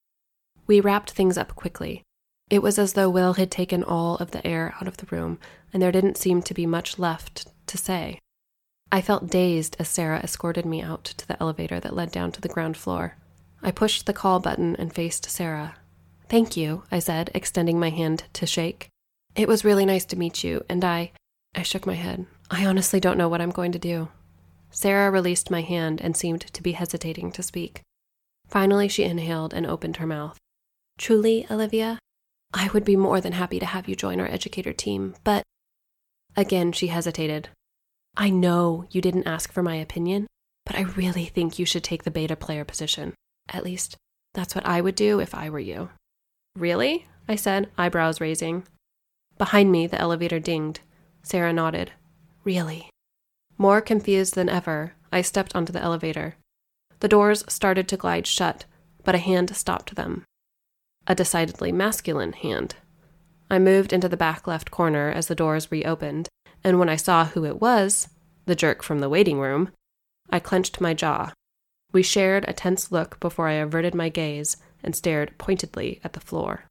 We wrapped things up quickly. It was as though Will had taken all of the air out of the room, and there didn't seem to be much left to say. I felt dazed as Sarah escorted me out to the elevator that led down to the ground floor. I pushed the call button and faced Sarah. Thank you, I said, extending my hand to shake. It was really nice to meet you, and I, I shook my head. I honestly don't know what I'm going to do. Sarah released my hand and seemed to be hesitating to speak. Finally, she inhaled and opened her mouth. Truly, Olivia? I would be more than happy to have you join our educator team, but. Again, she hesitated. I know you didn't ask for my opinion, but I really think you should take the beta player position. At least, that's what I would do if I were you. Really? I said, eyebrows raising. Behind me, the elevator dinged. Sarah nodded. Really? More confused than ever, I stepped onto the elevator. The doors started to glide shut, but a hand stopped them. A decidedly masculine hand. I moved into the back left corner as the doors reopened, and when I saw who it was, the jerk from the waiting room, I clenched my jaw. We shared a tense look before I averted my gaze and stared pointedly at the floor.